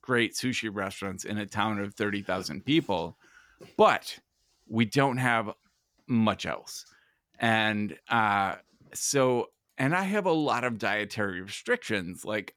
great sushi restaurants in a town of thirty thousand people. but we don't have much else and uh so and I have a lot of dietary restrictions, like